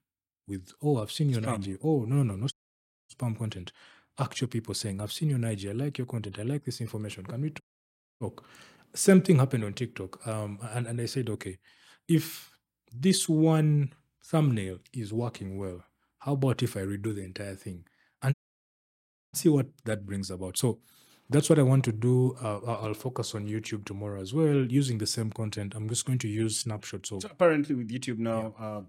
with oh I've seen your Nigeria oh no, no no no spam content actual people saying I've seen your Nigeria I like your content I like this information can we talk same thing happened on TikTok um and, and I said okay if this one thumbnail is working well how about if I redo the entire thing. And see what that brings about. So that's what I want to do. Uh, I'll focus on YouTube tomorrow as well, using the same content. I'm just going to use snapshots. Of. So apparently with YouTube now, yeah.